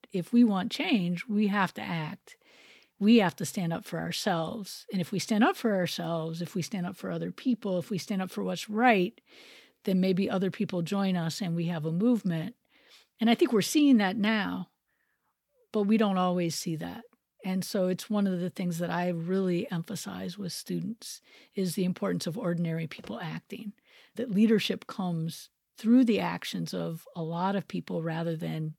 if we want change, we have to act. We have to stand up for ourselves. And if we stand up for ourselves, if we stand up for other people, if we stand up for what's right, then maybe other people join us and we have a movement and i think we're seeing that now but we don't always see that and so it's one of the things that i really emphasize with students is the importance of ordinary people acting that leadership comes through the actions of a lot of people rather than